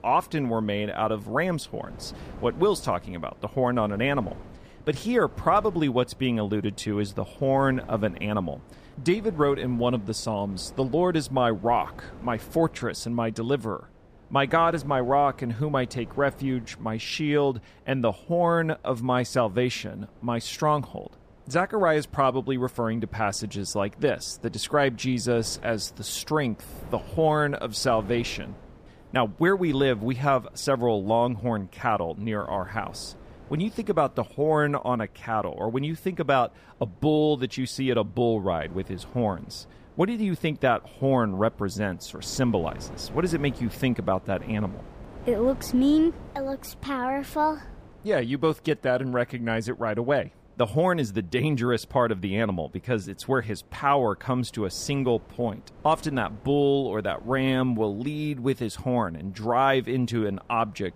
often were made out of ram's horns. What Will's talking about, the horn on an animal. But here, probably what's being alluded to is the horn of an animal. David wrote in one of the Psalms, The Lord is my rock, my fortress, and my deliverer. My God is my rock in whom I take refuge, my shield, and the horn of my salvation, my stronghold. Zachariah is probably referring to passages like this that describe Jesus as the strength, the horn of salvation. Now, where we live, we have several longhorn cattle near our house. When you think about the horn on a cattle, or when you think about a bull that you see at a bull ride with his horns, what do you think that horn represents or symbolizes? What does it make you think about that animal? It looks mean. It looks powerful. Yeah, you both get that and recognize it right away. The horn is the dangerous part of the animal because it's where his power comes to a single point. Often that bull or that ram will lead with his horn and drive into an